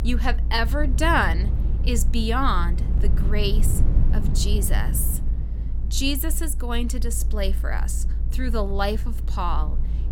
you have ever done is beyond the grace of Jesus. Jesus is going to display for us through the life of Paul